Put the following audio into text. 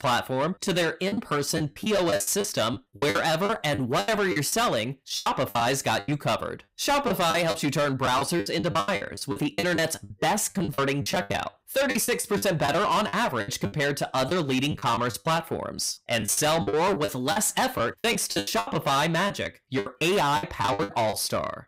to their in person POS system, wherever and whatever you're selling, Shopify's got you covered. Shopify helps you turn browsers into buyers with the internet's best converting checkout, 36% better on average compared to other leading commerce platforms. And sell more with less effort thanks to Shopify Magic, your AI powered all star.